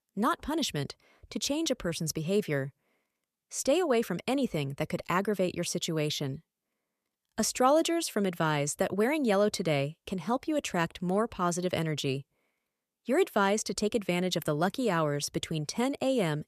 not punishment, to change a person's behavior. Stay away from anything that could aggravate your situation. Astrologers from Advise that wearing yellow today can help you attract more positive energy. You're advised to take advantage of the lucky hours between 10 a.m.